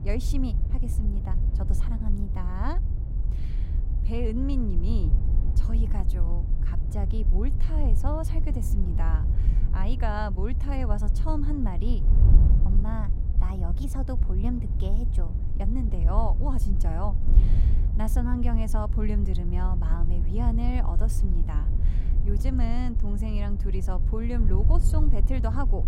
열심히 하겠습니다. 저도 사랑합니다. 배은미님이 저희 가족 갑자기 몰타에서 살게 됐습니다. 아이가 몰타에 와서 처음 한 말이, 엄마, 나 여기서도 볼륨 듣게 해줘 였는데요. 와 진짜요? 낯선 환경에서 볼륨 들으며 마음의 위안을 얻었습니다. 요즘은 동생이랑 둘이서 볼륨 로고송 배틀도 하고